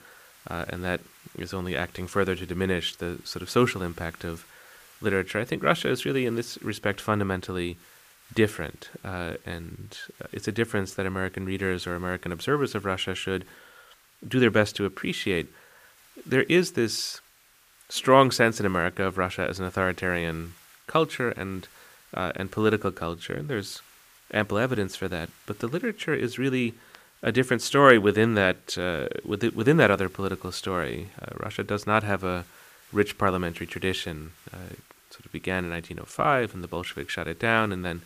uh, and that is only acting further to diminish the sort of social impact of literature. I think Russia is really in this respect fundamentally different uh, and it's a difference that American readers or American observers of Russia should do their best to appreciate there is this Strong sense in America of Russia as an authoritarian culture and uh, and political culture, and there's ample evidence for that. But the literature is really a different story within that uh, within, within that other political story. Uh, Russia does not have a rich parliamentary tradition. Uh, it sort of began in 1905, and the Bolsheviks shut it down, and then